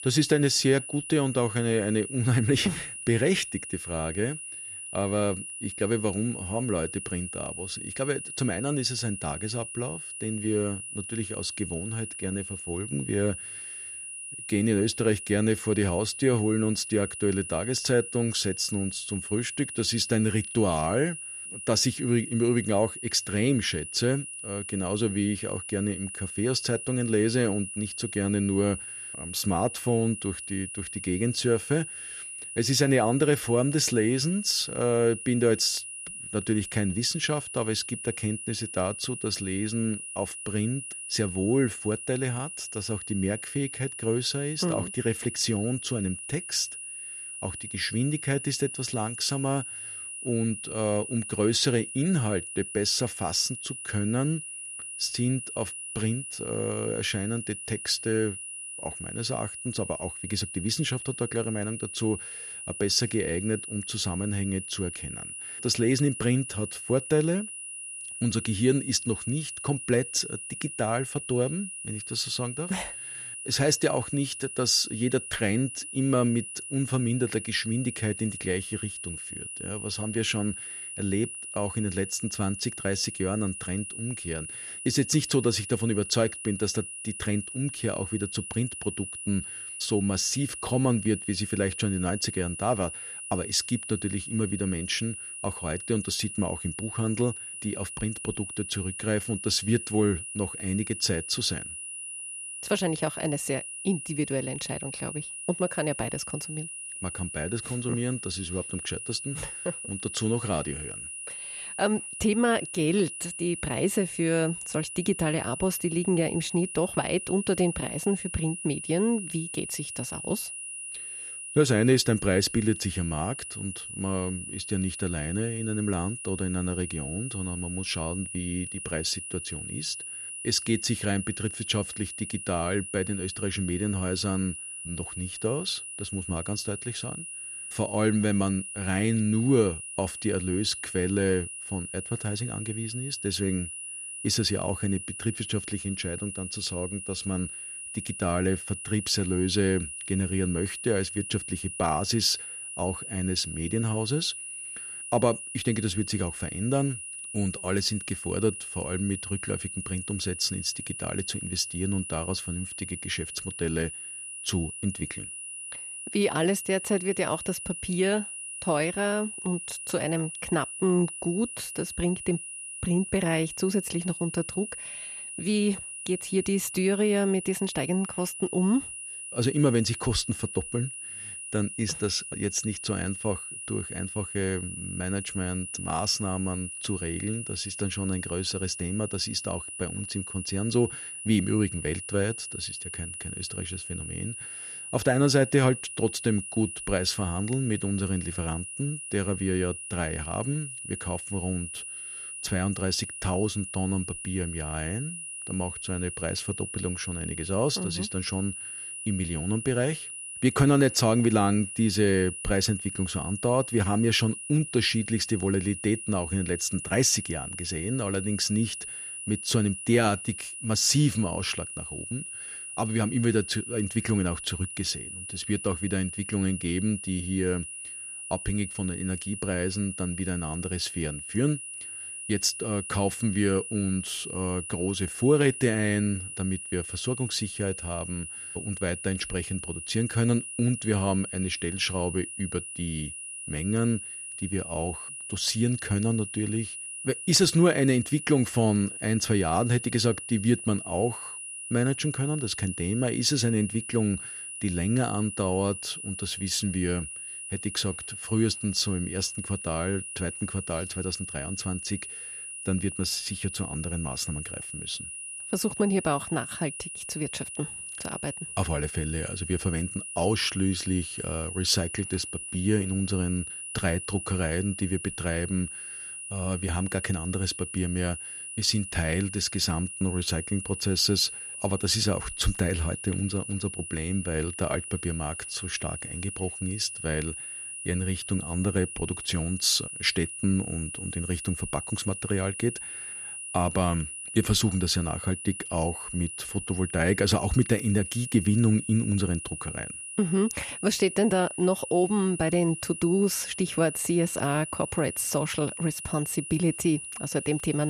Das ist eine sehr gute und auch eine, eine unheimlich berechtigte Frage. Aber ich glaube, warum haben Leute Printerabos? Ich glaube, zum einen ist es ein Tagesablauf, den wir natürlich aus Gewohnheit gerne verfolgen. Wir gehen in Österreich gerne vor die Haustür, holen uns die aktuelle Tageszeitung, setzen uns zum Frühstück. Das ist ein Ritual. Das ich im Übrigen auch extrem schätze, äh, genauso wie ich auch gerne im Café aus Zeitungen lese und nicht so gerne nur am Smartphone durch die, durch die Gegend surfe. Es ist eine andere Form des Lesens. Äh, bin da jetzt natürlich kein Wissenschaftler, aber es gibt Erkenntnisse dazu, dass Lesen auf Print sehr wohl Vorteile hat, dass auch die Merkfähigkeit größer ist, mhm. auch die Reflexion zu einem Text, auch die Geschwindigkeit ist etwas langsamer. Und äh, um größere Inhalte besser fassen zu können, sind auf Print äh, erscheinende Texte auch meines Erachtens, aber auch, wie gesagt, die Wissenschaft hat da klare Meinung dazu, äh, besser geeignet, um Zusammenhänge zu erkennen. Das Lesen im Print hat Vorteile. Unser Gehirn ist noch nicht komplett digital verdorben, wenn ich das so sagen darf. Es heißt ja auch nicht, dass jeder Trend immer mit unverminderter Geschwindigkeit in die gleiche Richtung führt. Ja, was haben wir schon erlebt, auch in den letzten 20, 30 Jahren an Trendumkehren. Es ist jetzt nicht so, dass ich davon überzeugt bin, dass da die Trendumkehr auch wieder zu Printprodukten so massiv kommen wird, wie sie vielleicht schon in den 90er Jahren da war. Aber es gibt natürlich immer wieder Menschen, auch heute, und das sieht man auch im Buchhandel, die auf Printprodukte zurückgreifen. Und das wird wohl noch einige Zeit so sein. Das ist wahrscheinlich auch eine sehr individuelle Entscheidung, glaube ich. Und man kann ja beides konsumieren. Man kann beides konsumieren, das ist überhaupt am gescheitesten. Und dazu noch Radio hören. Ähm, Thema Geld. Die Preise für solche digitale Abos, die liegen ja im Schnitt doch weit unter den Preisen für Printmedien. Wie geht sich das aus? Das eine ist, ein Preis bildet sich am Markt. Und man ist ja nicht alleine in einem Land oder in einer Region, sondern man muss schauen, wie die Preissituation ist. Es geht sich rein betriebswirtschaftlich digital bei den österreichischen Medienhäusern noch nicht aus, das muss man auch ganz deutlich sagen. Vor allem, wenn man rein nur auf die Erlösquelle von Advertising angewiesen ist, deswegen ist es ja auch eine betriebswirtschaftliche Entscheidung dann zu sagen, dass man digitale Vertriebserlöse generieren möchte als wirtschaftliche Basis auch eines Medienhauses. Aber ich denke, das wird sich auch verändern. Und alle sind gefordert, vor allem mit rückläufigen Printumsätzen ins Digitale zu investieren und daraus vernünftige Geschäftsmodelle zu entwickeln. Wie alles derzeit wird ja auch das Papier teurer und zu einem knappen Gut. Das bringt den Printbereich zusätzlich noch unter Druck. Wie geht hier die Styria mit diesen steigenden Kosten um? Also immer, wenn sich Kosten verdoppeln, dann ist das jetzt nicht so einfach, durch einfache Managementmaßnahmen zu regeln. Das ist dann schon ein größeres Thema. Das ist auch bei uns im Konzern so, wie im Übrigen weltweit. Das ist ja kein, kein österreichisches Phänomen. Auf der einen Seite halt trotzdem gut Preisverhandeln mit unseren Lieferanten, derer wir ja drei haben. Wir kaufen rund 32.000 Tonnen Papier im Jahr ein. Da macht so eine Preisverdoppelung schon einiges aus. Das mhm. ist dann schon im Millionenbereich. Wir können nicht sagen, wie lange diese Preisentwicklung so andauert. Wir haben ja schon unterschiedlichste Volatilitäten auch in den letzten 30 Jahren gesehen, allerdings nicht mit so einem derartig massiven Ausschlag nach oben, aber wir haben immer wieder Entwicklungen auch zurückgesehen und es wird auch wieder Entwicklungen geben, die hier abhängig von den Energiepreisen dann wieder in andere Sphären führen. Jetzt kaufen wir uns große Vorräte ein, damit wir Versorgungssicherheit haben und weiter entsprechend produzieren können. Und wir haben eine Stellschraube über die Mengen, die wir auch dosieren können, natürlich. Ist es nur eine Entwicklung von ein, zwei Jahren? Hätte ich gesagt, die wird man auch managen können. Das ist kein Thema. Ist es eine Entwicklung, die länger andauert? Und das wissen wir. Hätte ich gesagt, frühestens so im ersten Quartal, zweiten Quartal 2023, dann wird man sicher zu anderen Maßnahmen greifen müssen. Versucht man hierbei auch nachhaltig zu wirtschaften, zu arbeiten? Auf alle Fälle. Also wir verwenden ausschließlich recyceltes Papier in unseren drei Druckereien, die wir betreiben wir haben gar kein anderes papier mehr. wir sind teil des gesamten recyclingprozesses. aber das ist auch zum teil heute unser, unser problem weil der altpapiermarkt so stark eingebrochen ist weil er in richtung andere produktionsstätten und, und in richtung verpackungsmaterial geht. aber wir versuchen das ja nachhaltig auch mit photovoltaik also auch mit der energiegewinnung in unseren druckereien. Was steht denn da noch oben bei den To-Dos? Stichwort CSR, Corporate Social Responsibility. Also dem Thema